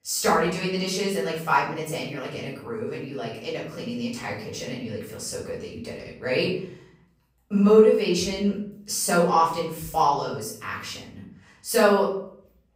Started doing the dishes and like five minutes in, you're like in a groove and you like end up cleaning the entire kitchen and you like feel so good that you did it. Right? Motivation so often follows action. So